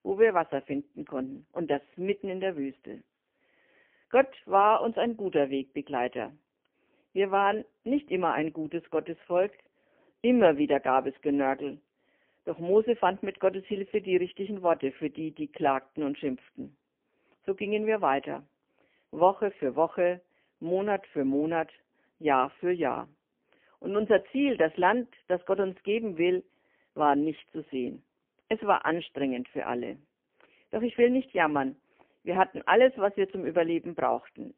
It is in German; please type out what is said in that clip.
wo wir Wasser finden konnten, und das mitten in der Wüste. Gott war uns ein guter Wegbegleiter. Wir waren nicht immer ein gutes Gottesvolk. Immer wieder gab es Genörgel. Doch Mose fand mit Gottes Hilfe die richtigen Worte für die, die klagten und schimpften. So gingen wir weiter. Woche für Woche, Monat für Monat. Jahr für Jahr. Und unser Ziel, das Land, das Gott uns geben will, war nicht zu sehen. Es war anstrengend für alle. Doch ich will nicht jammern. Wir hatten alles, was wir zum Überleben brauchten